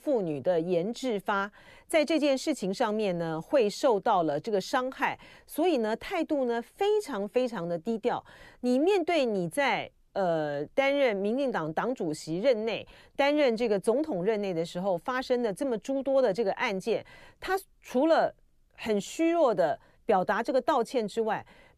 父女的颜志发，在这件事情上面呢，会受到了这个伤害，所以呢，态度呢非常非常的低调。你面对你在。呃，担任民进党党主席任内，担任这个总统任内的时候发生的这么诸多的这个案件，他除了很虚弱的表达这个道歉之外